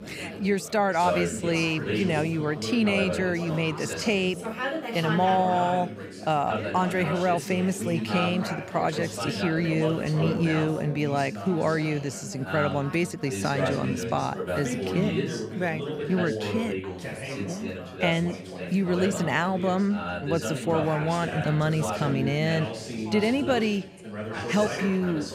Your start obviously, you know, you were a teenager, you made this tape in a mall. Uh, Andre Harrell famously came to the projects to hear you and meet mm-hmm. you and be like, who are you? This is incredible. And basically signed you on the spot as a kid. Mm-hmm. Right. You were a kid. Yeah. And you release an album what's the 411 and the money's coming in did anybody help you